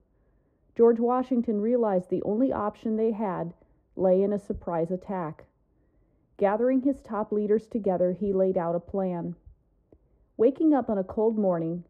George Washington realized the only option they had lay in a surprise attack. Gathering his top leaders together, he laid out a plan. Waking up on a cold morning,